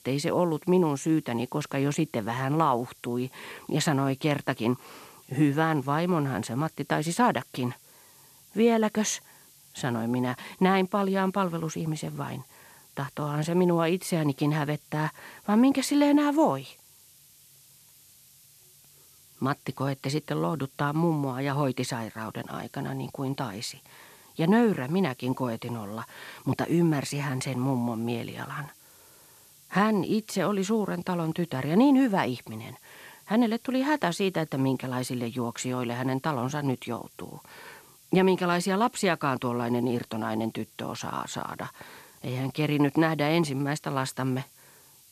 se ollut minun syytäni, koska jo sitten vähän lauhtui ja sanoi kertakin, hyvän vaimonhan se Matti taisi saadakin. Vieläkös, sanoi minä, näin paljaan palvelusihmisen vain. Tahtoahan se minua itseänikin hävettää, vaan minkä sille enää voi? Matti koetti sitten lohduttaa mummoa ja hoiti sairauden aikana niin kuin taisi. Ja nöyrä minäkin koetin olla, mutta ymmärsi hän sen mummon mielialan. Hän itse oli suuren talon tytär ja niin hyvä ihminen. Hänelle tuli hätä siitä, että minkälaisille juoksijoille hänen talonsa nyt joutuu. Ja minkälaisia lapsiakaan tuollainen irtonainen tyttö osaa saada. Ei hän keri nyt nähdä ensimmäistä lastamme.